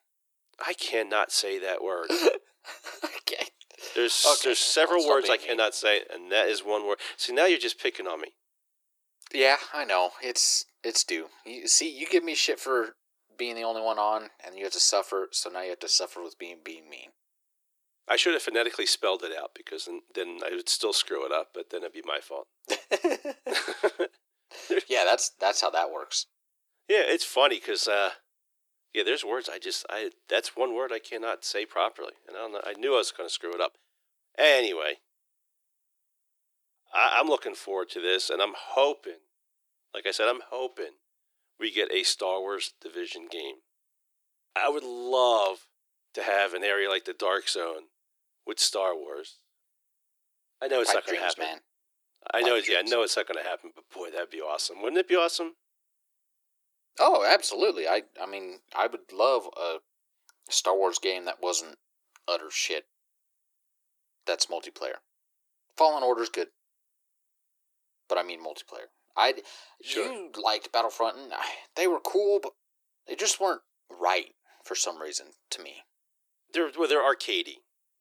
I cannot say that word. okay. There's okay. there's several words I mean. cannot say, and that is one word. See, now you're just picking on me. Yeah, I know. It's it's due. You see, you give me shit for. Being the only one on, and you have to suffer. So now you have to suffer with being being mean. I should have phonetically spelled it out because then I would still screw it up, but then it'd be my fault. yeah, that's that's how that works. Yeah, it's funny because uh, yeah, there's words I just I that's one word I cannot say properly, and I don't know. I knew I was going to screw it up. Anyway, I, I'm looking forward to this, and I'm hoping. Like I said, I'm hoping we get a star wars division game i would love to have an area like the dark zone with star wars i know it's My not going to happen man. I, know, yeah, I know it's not going to happen but boy that'd be awesome wouldn't it be awesome oh absolutely I, I mean i would love a star wars game that wasn't utter shit that's multiplayer fallen order's good but i mean multiplayer I sure. you liked Battlefront and they were cool, but they just weren't right for some reason to me. They well, they're arcadey.